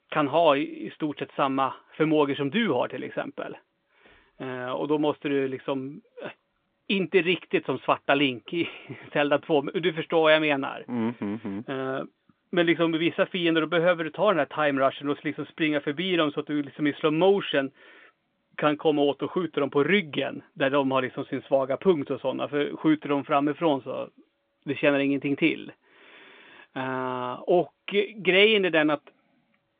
kan ha i stort sett samma förmågor som du har till exempel. Uh, och då måste du liksom, inte riktigt som Svarta Link i två, 2, men du förstår vad jag menar. Mm, mm, mm. Uh, men liksom med vissa fiender, då behöver du ta den här time-rushen och liksom springa förbi dem så att du liksom i slow-motion kan komma åt och skjuta dem på ryggen. Där de har liksom sin svaga punkt och sådana. För skjuter de framifrån så... Det känner ingenting till. Uh, och uh, grejen är den att... Uh,